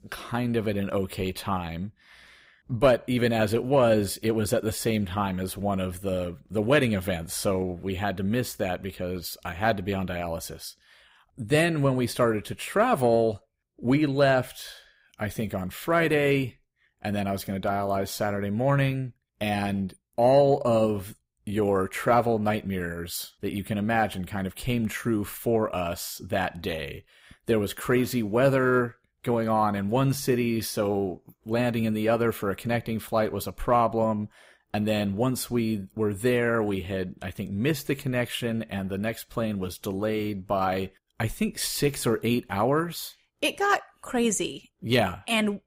kind of at an okay time. But even as it was, it was at the same time as one of the, the wedding events. So we had to miss that because I had to be on dialysis. Then when we started to travel, we left, I think on Friday and then I was going to dialyze Saturday morning and all of your travel nightmares that you can imagine kind of came true for us that day. There was crazy weather. Going on in one city, so landing in the other for a connecting flight was a problem. And then once we were there, we had, I think, missed the connection, and the next plane was delayed by, I think, six or eight hours. It got crazy. Yeah. And